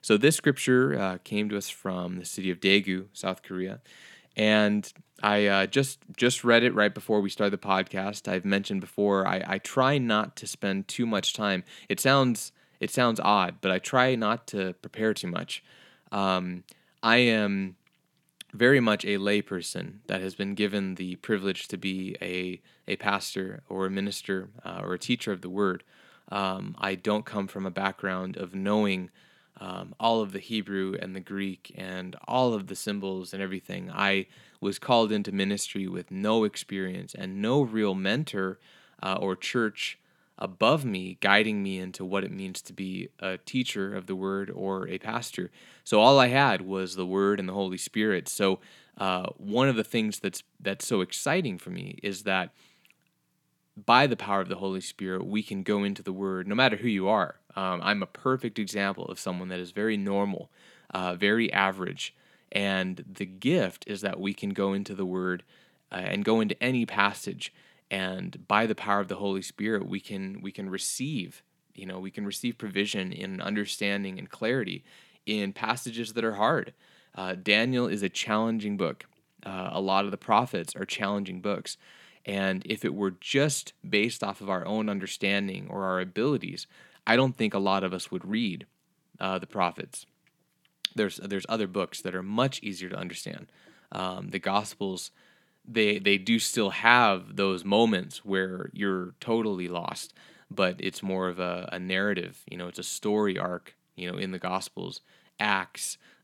so this scripture uh, came to us from the city of Daegu, South Korea. And I uh, just just read it right before we started the podcast. I've mentioned before I, I try not to spend too much time. It sounds it sounds odd, but I try not to prepare too much. Um, I am. Very much a lay person that has been given the privilege to be a, a pastor or a minister uh, or a teacher of the word. Um, I don't come from a background of knowing um, all of the Hebrew and the Greek and all of the symbols and everything. I was called into ministry with no experience and no real mentor uh, or church above me guiding me into what it means to be a teacher of the Word or a pastor. So all I had was the Word and the Holy Spirit. So uh, one of the things that's that's so exciting for me is that by the power of the Holy Spirit, we can go into the Word no matter who you are. Um, I'm a perfect example of someone that is very normal, uh, very average. And the gift is that we can go into the Word uh, and go into any passage. And by the power of the Holy Spirit, we can we can receive, you know, we can receive provision in understanding and clarity in passages that are hard. Uh, Daniel is a challenging book. Uh, a lot of the prophets are challenging books, and if it were just based off of our own understanding or our abilities, I don't think a lot of us would read uh, the prophets. There's there's other books that are much easier to understand. Um, the Gospels. They they do still have those moments where you're totally lost, but it's more of a, a narrative. You know, it's a story arc. You know, in the Gospels, Acts, uh,